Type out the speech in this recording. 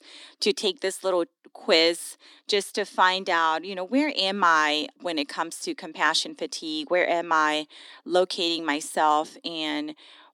to take this little quiz just to find out, you know, where am I when it comes to compassion fatigue? Where am I locating myself? And